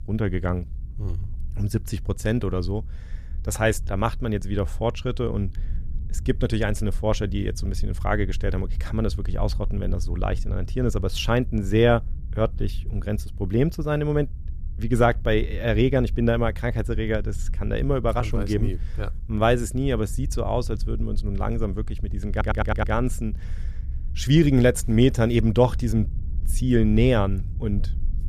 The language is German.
runtergegangen mhm. um 70 Prozent oder so. Das heißt, da macht man jetzt wieder Fortschritte und es gibt natürlich einzelne Forscher, die jetzt so ein bisschen in Frage gestellt haben: Okay, kann man das wirklich ausrotten, wenn das so leicht in den Tieren ist? Aber es scheint ein sehr örtlich umgrenztes Problem zu sein im Moment. Wie gesagt, bei Erregern, ich bin da immer Krankheitserreger, das kann da immer Überraschungen geben. Ja. Man weiß es nie, aber es sieht so aus, als würden wir uns nun langsam wirklich mit diesen ganzen schwierigen letzten Metern eben doch diesem Ziel nähern. Und